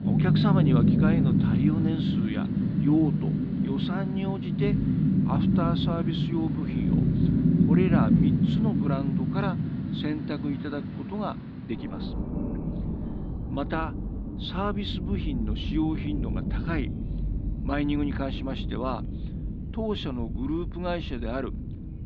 お客様には機械への耐用年数や用途、予算に応じてアフターサービス用部品をこれら3つのブランドから選択いただくことができます。また、サービス部品の使用頻度が高いマイニングに関しましては、当社のグループ会社である